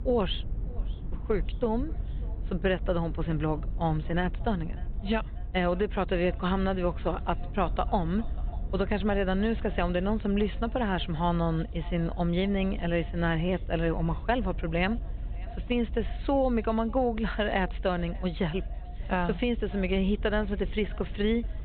års sjukdom. Så berättade hon på sin blogg om sina ätstörningar. Ja. Och det pratade vi, och hamnade vi också att prata om. Och då kanske man redan nu ska säga om det är någon som lyssnar på det här som har någon i sin omgivning eller i sin närhet eller om man själv har problem så finns det så mycket, om man googlar ätstörning och hjälp ja. så finns det så mycket, hitta den som heter frisk och fri,